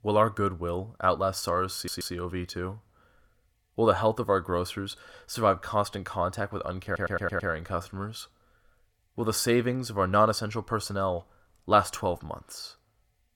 Will our goodwill outlast SARS CoV 2? Will the health of our grocers survive constant contact with uncaring customers? Will the savings of our non essential personnel last 12 months?